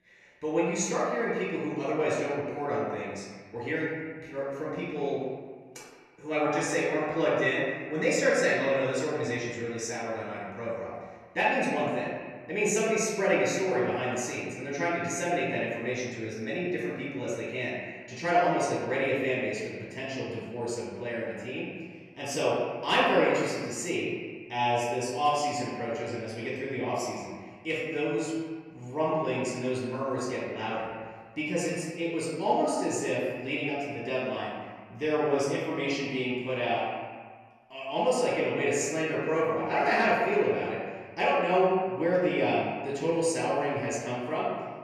But when you start hearing people who otherwise don't report on things, or hearing p- from people who I would just say aren't plugged in, when they start saying, "Oh no, this organization's really soured on Ivan Provorov," that means one thing. That means somebody's spreading a story behind the scenes, and they're trying to disseminate that information to as many different people as they can to try to almost like ready a fan base for the potential divorce of a player and a team. And so I'm very interested to see. As this offseason approaches and as we get through the offseason, if those rumblings and those murmurs get louder. Because it's it was almost as if leading up to the deadline, there was information being put out uh, almost like in a way to slander Provorov. I don't know how to feel about it. I don't know where the um, the total souring has come from.